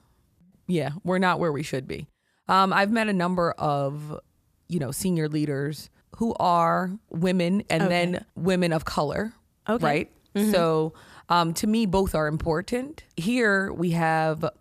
Yeah, we're not where we should be. Um, I've met a number of, you know, senior leaders who are women and okay. then women of color. Okay. Right. Mm-hmm. So um, to me, both are important. Here we have